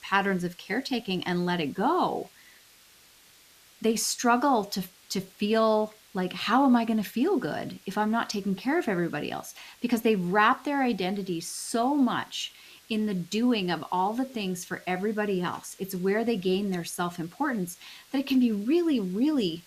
patterns of caretaking and let it go, they struggle to. To feel like how am I going to feel good if I'm not taking care of everybody else? Because they wrap their identity so much in the doing of all the things for everybody else. It's where they gain their self importance that it can be really, really